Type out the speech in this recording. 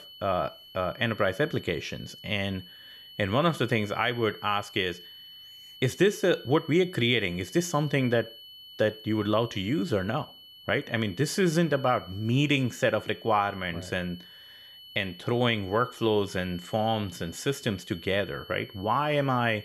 uh, uh, enterprise applications, and and one of the things I would ask is, is this a, what we are creating? Is this something that that you would love to use or no? Right. I mean, this isn't about meeting set of requirements right. and and throwing workflows and forms and systems together right why am i